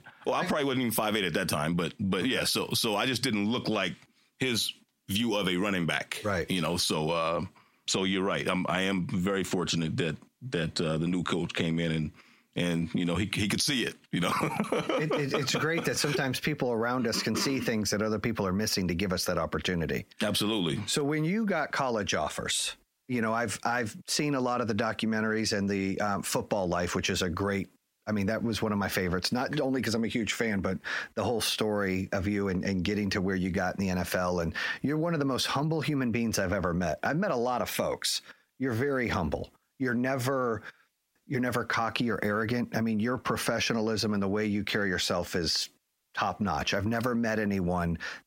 Well, I-, I probably wasn't even five eight at that time. But but okay. yeah, so so I just didn't look like his. View of a running back, right? You know, so uh so you're right. I'm, I am very fortunate that that uh, the new coach came in and and you know he, he could see it. You know, it, it, it's great that sometimes people around us can see things that other people are missing to give us that opportunity. Absolutely. So when you got college offers, you know, I've I've seen a lot of the documentaries and the uh, football life, which is a great. I mean, that was one of my favorites. Not only because I'm a huge fan, but the whole story of you and, and getting to where you got in the NFL, and you're one of the most humble human beings I've ever met. I've met a lot of folks. You're very humble. You're never, you're never cocky or arrogant. I mean, your professionalism and the way you carry yourself is top notch. I've never met anyone